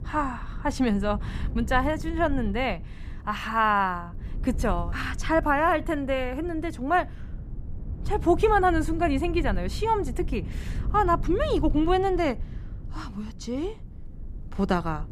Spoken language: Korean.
하 하시면서 문자 해주셨는데 아하 그쵸. 아잘 봐야 할 텐데 했는데 정말 잘 보기만 하는 순간이 생기잖아요. 시험지 특히. 아나 분명히 이거 공부했는데. 아, 뭐였지? 보다가,